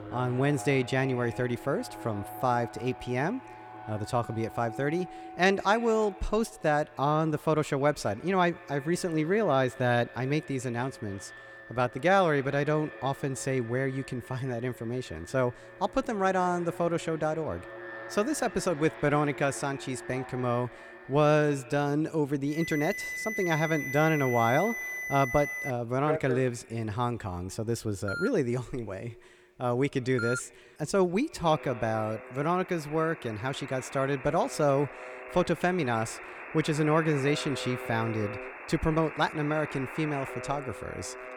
on Wednesday, January thirty-first, from five to eight p.m. Uh, the talk will be at five thirty, and I will post that on the Photo Show website. You know, I've, I've recently realized that I make these announcements about the gallery but I don't often say where you can find that information so I'll put them right on the photoshow.org So this episode with Veronica Sanchez Bencomo was done over the internet something I haven't done in a while uh, but uh, Veronica lives in Hong Kong so this was uh, really the only way uh, we could do this and so we talk about Veronica's work and how she got started but also photofeminas which is an organization she founded to promote Latin American female photographers.